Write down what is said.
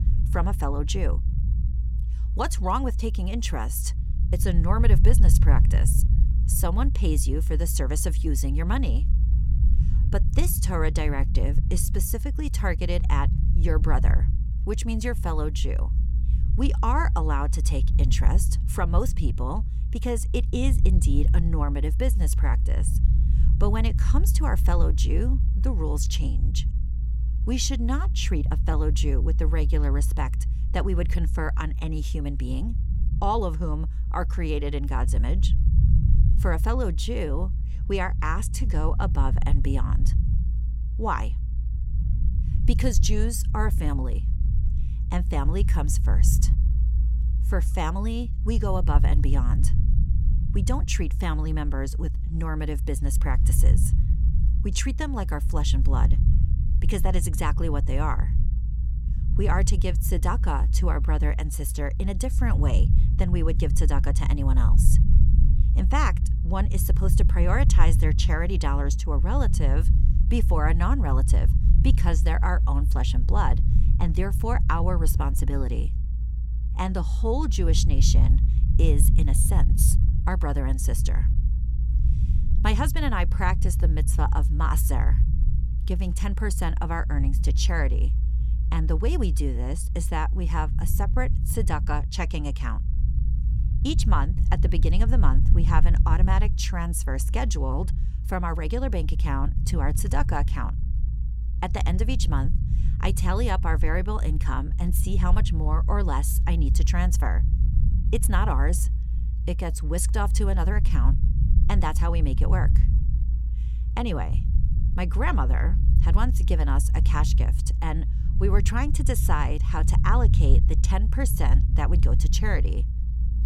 from a fellow Jew. What's wrong with taking interest? It's a normative business practice. Someone pays you for the service of using your money. But this Torah directive is specifically targeted at your brother, which means your fellow Jew. We are allowed to take interest from most people because it is indeed a normative business practice. But when it comes to our fellow Jew, the rules change. We should not treat a fellow Jew with the regular respect that we would confer on any human being. All of whom are created in God's image. For a fellow Jew, we are asked to go above and beyond. Why? Because Jews are a family, and family comes first. For family, we go above and beyond. We don't treat family members with normative business practices, we treat them like our flesh and blood, because that is exactly what they are we are to give tzedakah to our brother and sister in a different way than we would give tzedakah to anyone else in fact one is supposed to prioritize their charity dollars to a relative before a non-relative because they're our own flesh and blood and therefore our responsibility and the whole jewish nation is in a sense our brother and sister my husband and i practice the mitzvah of maser giving 10% of our earnings to charity and the way we do this is that we have a separate Tsudaka checking account. Each month, at the beginning of the month, we have an automatic transfer scheduled from our regular bank account to our Tsudaka account. At the end of each month, I tally up our variable income and see how much more or less I need to transfer. It's not ours, it gets whisked off to another account, and that's how we make it work. Anyway, my grandmother, had once given us a cash gift and we were trying to decide how to allocate the 10% that would go to charity